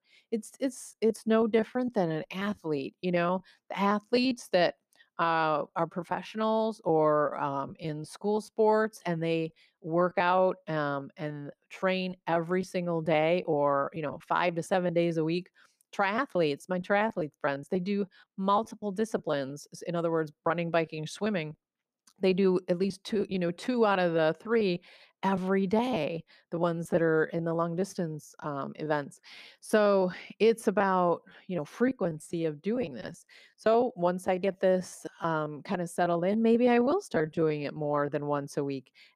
It's it's it's no different than an athlete, you know, the athletes that uh, are professionals or um, in school sports and they work out um, and train every single day or, you know, five to seven days a week. Triathletes, my triathlete friends, they do multiple disciplines. In other words, running, biking, swimming they do at least two you know two out of the three every day the ones that are in the long distance um events so it's about you know frequency of doing this so once i get this um, kind of settled in maybe i will start doing it more than once a week